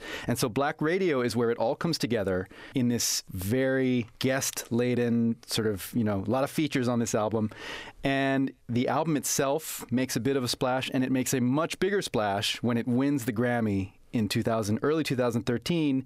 And so Black Radio is where it all comes together in this very guest-laden sort of, you know, a lot of features on this album and the album itself makes a bit of a splash and it makes a much bigger splash when it wins the Grammy in 2000 early